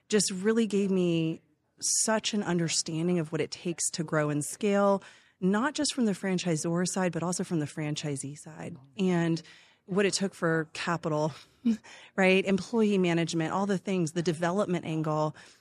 just really gave me such an understanding of what it takes to grow and scale, not just from the franchisor side, but also from the franchisee side and what it took for capital, right? Employee management, all the things, the development angle.